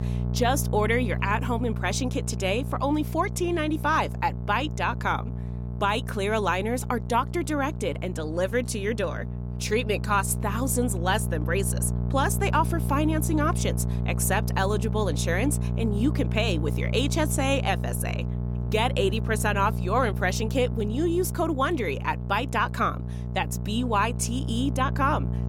just order your at-home impression kit today for only $14.95 at bite.com bite clear aligners are doctor-directed and delivered to your door treatment costs thousands less than braces plus they offer financing options accept eligible insurance and you can pay with your hsa fsa Get eighty percent off your impression kit when you use code Wondery at Byte.com. That's b y t e. dot com.